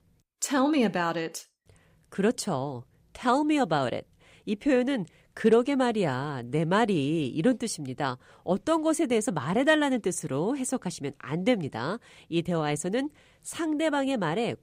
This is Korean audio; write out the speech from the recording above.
tell me about it 그렇죠 tell me about it 이 표현은 그러게 말이야. 내 말이. 이런 뜻입니다. 어떤 것에 대해서 말해달라는 뜻으로 해석하시면 안 됩니다. 이 대화에서는 상대방의 말에